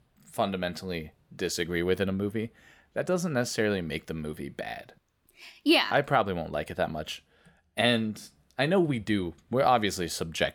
Fundamentally disagree with in a movie that doesn't necessarily make the movie bad. Yeah, I probably won't like it that much. And I know we do, we're obviously